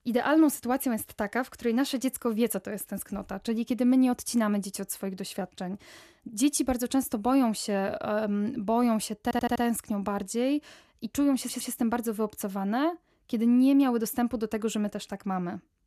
Idealną sytuacją jest taka, w której nasze dziecko wie, co to jest tęsknota, czyli kiedy my nie odcinamy dzieci od swoich doświadczeń. Dzieci bardzo często boją się, boją się, tęsknią bardziej i czują się z tym bardzo wyobcowane, kiedy nie miały dostępu do tego, że my też tak mamy.